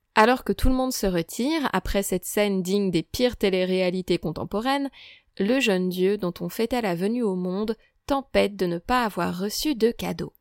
Alors que tout le monde se retire, après cette scène digne des pires téléréalités contemporaines, le jeune Dieu dont on fait à la venue au monde, tempête de ne pas avoir reçu de cadeau.